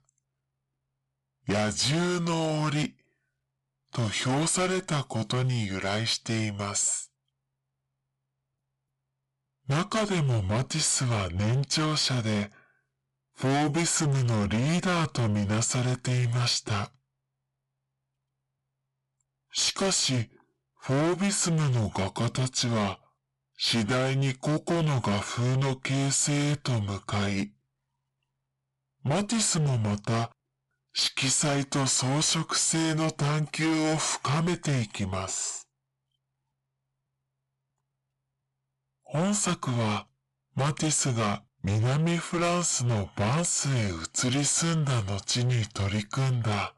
「野獣の檻」と評されたことに由来しています中でもマティスは年長者でフォービスムのリーダーとみなされていましたしかしフォービスムの画家たちは次第に個々の画風の形成へと向かいマティスもまた色彩と装飾性の探求を深めていきます本作はマティスが南フランスのバンスへ移り住んだ後に取り組んだ